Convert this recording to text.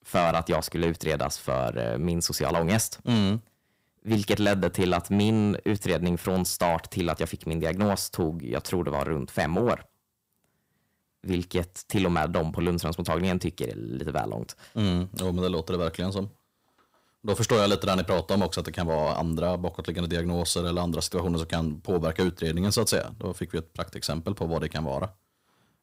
för att jag skulle utredas för eh, min sociala ångest. Mm. Vilket ledde till att min utredning från start till att jag fick min diagnos tog, jag tror det var runt fem år. Vilket till och med de på Lundstrandsmottagningen tycker är lite väl långt. Ja, mm, oh, men det låter det verkligen som. Då förstår jag lite det ni pratar om också, att det kan vara andra bakåtliggande diagnoser eller andra situationer som kan påverka utredningen, så att säga. Då fick vi ett praktiskt exempel på vad det kan vara.